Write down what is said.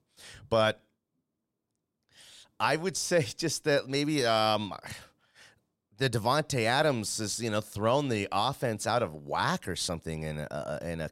But I would say just that maybe um, the Devontae Adams has, you know, thrown the offense out of whack or something in a, in a,